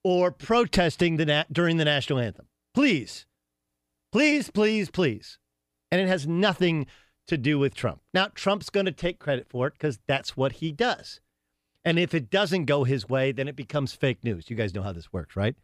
Or protesting the na- during the national anthem, please, please, please, please, and it has nothing to do with Trump. Now Trump's going to take credit for it because that's what he does. And if it doesn't go his way, then it becomes fake news. You guys know how this works, right?